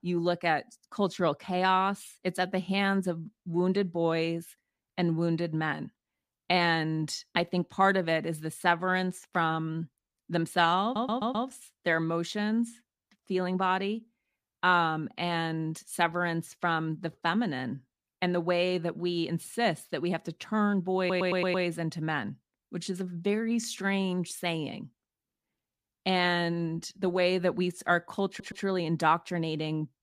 you look at cultural chaos. It's at the hands of wounded boys and wounded men. And I think part of it is the severance from themselves their emotions feeling body um, and severance from the feminine and the way that we insist that we have to turn boys into men which is a very strange saying and the way that we are culturally indoctrinating